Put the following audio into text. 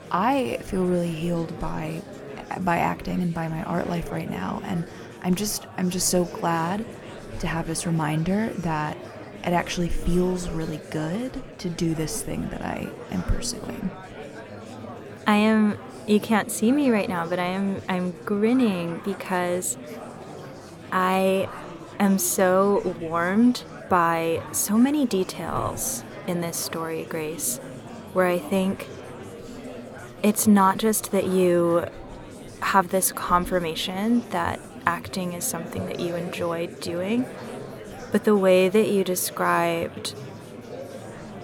I feel really healed by by acting and by my art life right now, and I'm just I'm just so glad to have this reminder that it actually feels really good to do this thing that I am pursuing. I am. You can't see me right now, but I am. I'm grinning because I am so warmed. By so many details in this story, Grace, where I think it's not just that you have this confirmation that acting is something that you enjoy doing, but the way that you described